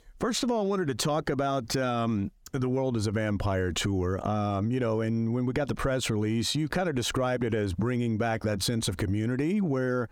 first of all, I wanted to talk about um, the World as a Vampire tour. Um, you know, and when we got the press release, you kind of described it as bringing back that sense of community where,